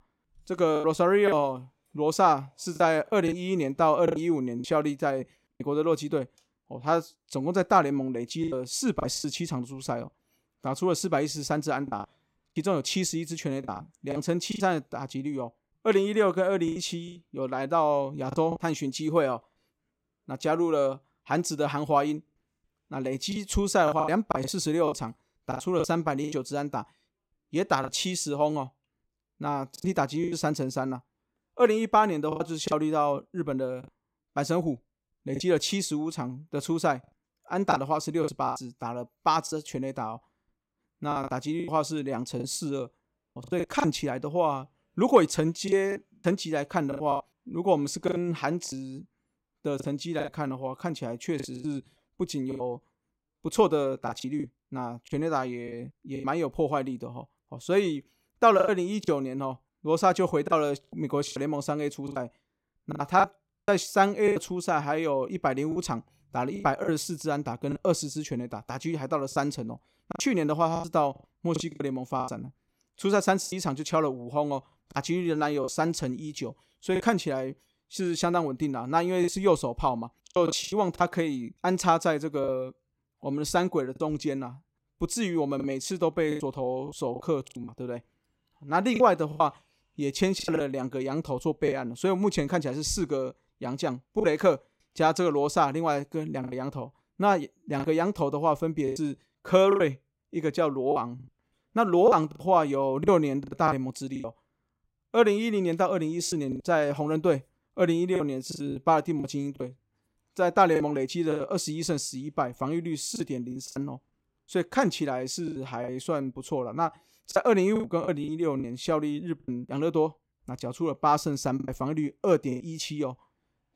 。这个 Rosario 罗 Rosa 萨是在二零一一年到二零一五年效力在美国的洛基队哦，他总共在大联盟累积了四百四十七场的出赛哦，打出了四百一十三支安打，其中有七十一支全垒打，两成七三的打击率哦。二零一六跟二零一七有来到亚洲探寻机会哦，那加入了韩子的韩华英，那累积出赛的话两百四十六场，打出了三百零九支安打。也打了七十轰哦，那整体打击率是三成三了。二零一八年的话，就是效力到日本的白神虎，累积了七十五场的初赛，安打的话是六十八支，打了八支全垒打哦。那打击率的话是两成四二哦。所以看起来的话，如果以承接成绩来看的话，如果我们是跟韩职的成绩来看的话，看起来确实是不仅有不错的打击率，那全垒打也也蛮有破坏力的哈、哦。所以到了二零一九年哦，罗萨就回到了美国小联盟三 A 出赛。那他在三 A 的初赛还有一百零五场，打了一百二十四支安打，跟二十支全垒打，打击率还到了三成哦。那去年的话，他是到墨西哥联盟发展的，初赛三十一场就敲了五轰哦，打击率仍然有三成一九，所以看起来是相当稳定的。那因为是右手炮嘛，就期望他可以安插在这个我们的三轨的中间啦、啊。不至于，我们每次都被左投手克住嘛，对不对？那另外的话，也签下了两个洋头做备案了，所以我目前看起来是四个洋将：布雷克加这个罗萨，另外跟两个洋头。那两个洋头的话，分别是科瑞，一个叫罗昂。那罗昂的话，有六年的大联盟之力哦。二零一零年到二零一四年在红人队，二零一六年是巴尔的摩精英队，在大联盟累积了二十一胜十一败，防御率四点零三哦。所以看起来是还算不错了。那在二零一五跟二零一六年效力日本养乐多，那缴出了八胜三败，防御率二点一七哦